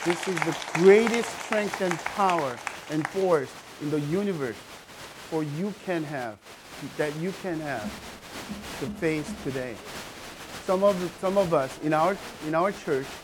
this is the greatest strength and power and force in the universe for you can have, that you can have to face today some of, some of us in our in our church